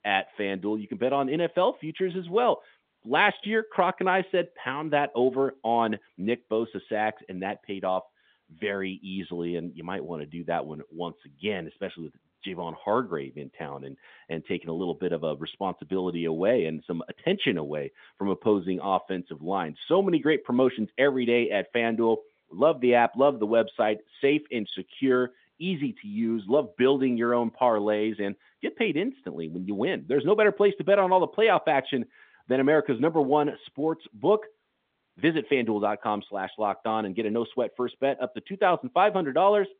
At FanDuel, you can bet on NFL futures as well. Last year, Crock and I said pound that over on Nick Bosa Sacks, and that paid off very easily. And you might want to do that one once again, especially with Javon Hargrave in town and, and taking a little bit of a responsibility away and some attention away from opposing offensive lines. So many great promotions every day at FanDuel. Love the app, love the website, safe and secure, easy to use. Love building your own parlays and get paid instantly when you win. There's no better place to bet on all the playoff action than America's number one sports book. Visit fanduel.com slash locked on and get a no sweat first bet up to